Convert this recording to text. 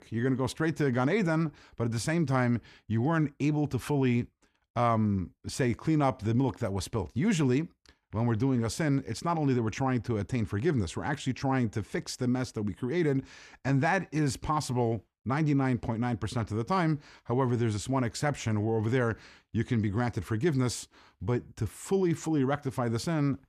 you're going to go straight to Gan Eden, but at the same time, you weren't able to fully, um, say, clean up the milk that was spilled. Usually, when we're doing a sin, it's not only that we're trying to attain forgiveness, we're actually trying to fix the mess that we created, and that is possible 99.9% of the time. However, there's this one exception, where over there, you can be granted forgiveness, but to fully, fully rectify the sin